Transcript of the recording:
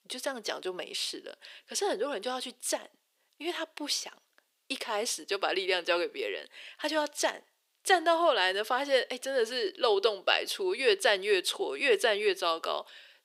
你就这样讲就没事了。可是很多人就要去站，因为他不想一开始就把力量交给别人，他就要站站到后来呢发现哎、欸、真的是漏洞百出，越站越错，越站越糟糕